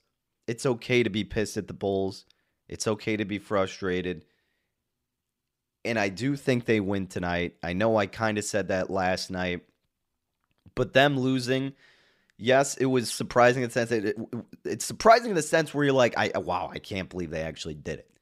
it's okay to be pissed at the bulls it's okay to be frustrated and i do think they win tonight i know i kind of said that last night but them losing yes it was surprising in the sense that it, it, it's surprising in the sense where you're like I wow i can't believe they actually did it